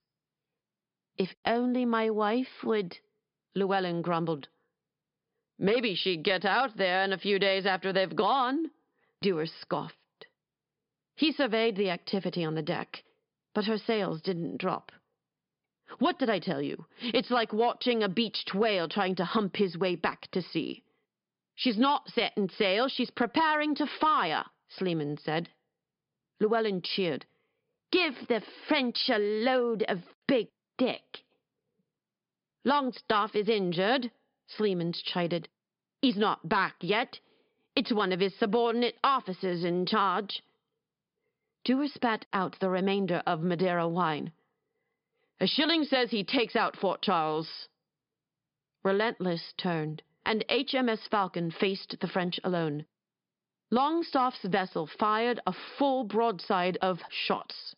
If only my wife would, Llewellyn grumbled. Maybe she'd get out there in a few days after they've gone, Dewar scoffed. He surveyed the activity on the deck, but her sails didn't drop. What did I tell you? It's like watching a beached whale trying to hump his way back to sea. She's not setting sail, she's preparing to fire, Sleeman said. Llewellyn cheered. Give the French a load of big dick. Longstaff is injured, Sleeman chided. He's not back yet. It's one of his subordinate officers in charge. Dewar spat out the remainder of Madeira wine. A shilling says he takes out Fort Charles. Relentless turned, and HMS Falcon faced the French alone. Longstaff's vessel fired a full broadside of shots.